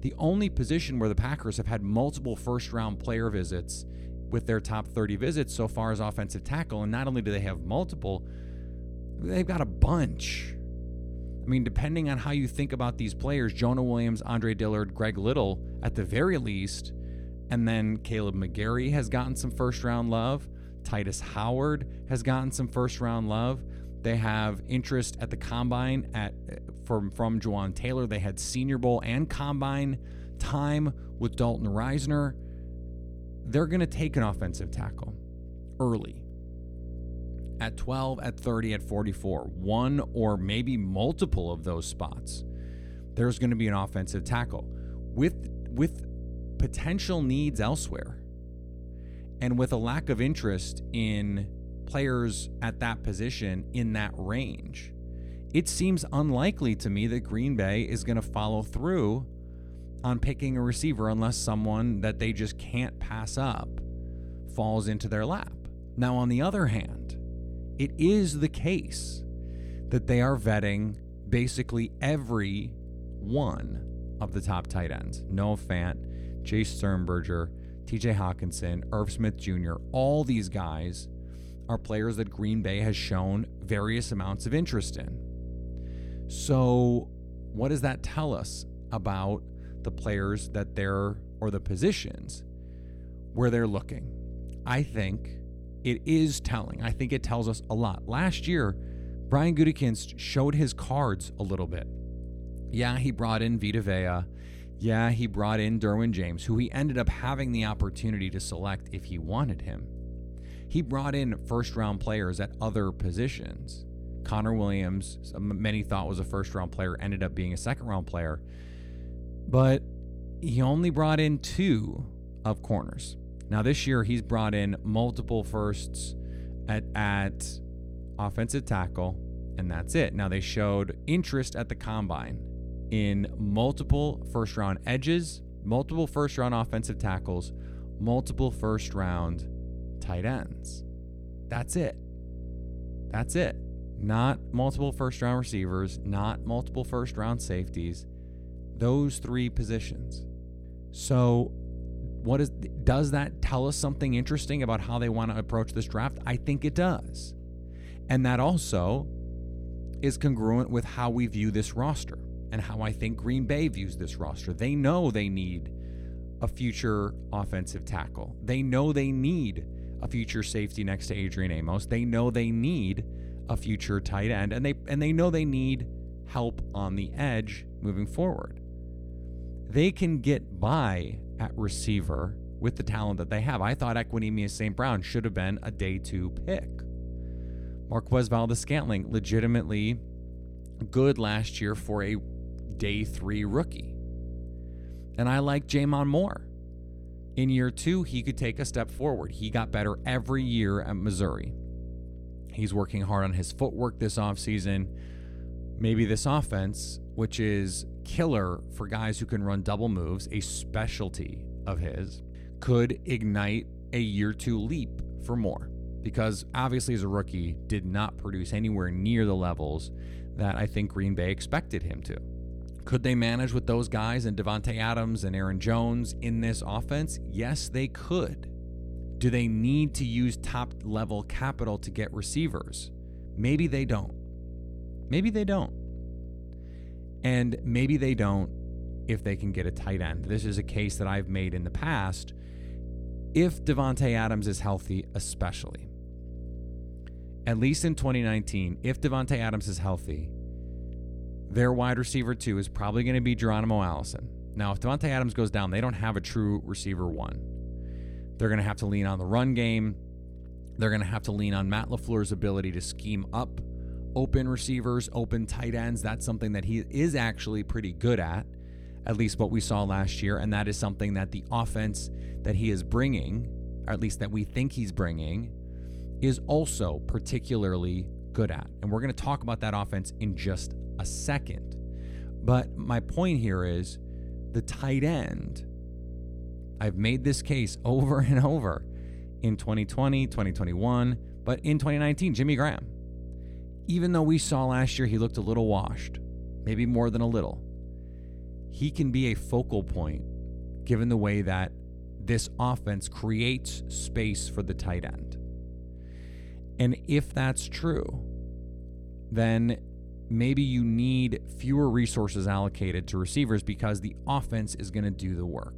The only position where the Packers have had multiple first round player visits with their top 30 visits so far is offensive tackle, and not only do they have multiple, they've got a bunch. I mean, depending on how you think about these players, Jonah Williams, Andre Dillard, Greg Little, at the very least, and then Caleb McGarry has gotten some first round love. Titus Howard has gotten some first round love. They have interest at the combine at, from, from Juwan Taylor. They had senior bowl and combine time with Dalton Reisner. They're going to take an offensive tackle early at 12 at 30 at 44 one or maybe multiple of those spots there's going to be an offensive tackle with with potential needs elsewhere and with a lack of interest in players at that position in that range it seems unlikely to me that green bay is going to follow through on picking a receiver unless someone that they just can't pass up falls into their lap now on the other hand It is the case that they are vetting basically every one of the top tight ends. Noah Fant, Jay Sternberger, TJ Hawkinson, Irv Smith Jr., all these guys are players that Green Bay has shown various amounts of interest in. So what does that tell us about the players that they're or the positions where they're looking? I think. It is telling. I think it tells us a lot. Last year, Brian Gudekinst showed his cards a little bit. Yeah, he brought in Vita Vea. Yeah, he brought in Derwin James, who he ended up having the opportunity to select if he wanted him. He brought in first round players at other positions. Connor Williams, many thought was a first round player, ended up being a second round player. But he only brought in two of corners. Now this year he's brought in multiple firsts at at offensive tackle and that's it. Now they showed interest at the combine in multiple first-round edges, multiple first-round offensive tackles, multiple first-round tight ends. That's it. That's it. Not multiple first-round receivers, not multiple first-round safeties. Those three positions. So what is, does that tell us something interesting about how they want to approach this draft? I think it does. And that also is congruent with how we view this roster and how I think Green Bay views this roster. They know they need a future offensive tackle. They know they need a future safety next to Adrian Amos. They know they need a future tight end, and they and they know they need help on the edge moving forward. They can get by at receiver with the talent that they have. I thought Equinemia St. Brown should have been a day two pick. Marquez Valdez Scantling, legitimately good last year for a day three rookie. And I like Jamon Moore. In year two, he could take a step forward. He got better every year at Missouri. He's working hard on his footwork this offseason. Maybe this offense, which is. Killer for guys who can run double moves, a specialty of his, could ignite a year-two leap for more. Because obviously, as a rookie, did not produce anywhere near the levels that I think Green Bay expected him to. Could they manage with those guys and Devonte Adams and Aaron Jones in this offense? Yes, they could. Do they need to use top-level capital to get receivers? Maybe they don't. Maybe they don't. And maybe they don't, if they can get a tight end. This is a case that I've made in the past. If Devonte Adams is healthy, especially, at least in 2019, if Devonte Adams is healthy, their wide receiver two is probably going to be Geronimo Allison. Now, if Devonte Adams goes down, they don't have a true receiver one. They're going to have to lean on the run game. They're going to have to lean on Matt Lafleur's ability to scheme up. Open receivers, open tight ends. That's something that he is actually pretty good at, at least what we saw last year. And that is something that the offense that he is bringing, or at least that we think he's bringing, is also particularly good at. And we're going to talk about that offense in just a second. But my point here is the tight end, I've made this case over and over in 2020, 2021, but in 2019, Jimmy Graham. Even though we saw last year he looked a little washed, maybe more than a little, he can be a focal point given the way that this offense creates space for the tight end. And if that's true, then maybe you need fewer resources allocated to receivers because the offense is going to do the